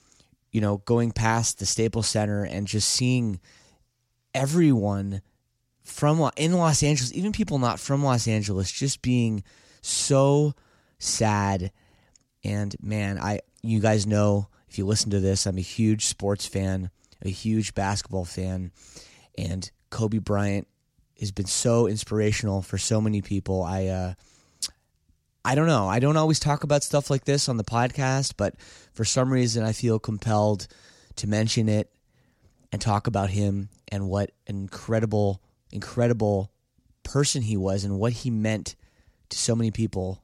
you know, going past the Staples Center and just seeing everyone from in Los Angeles, even people not from Los Angeles just being so sad. And man, I, you guys know, if you listen to this, I'm a huge sports fan, a huge basketball fan. And Kobe Bryant has been so inspirational for so many people. I, uh, I don't know. I don't always talk about stuff like this on the podcast, but for some reason, I feel compelled to mention it and talk about him and what an incredible, incredible person he was and what he meant to so many people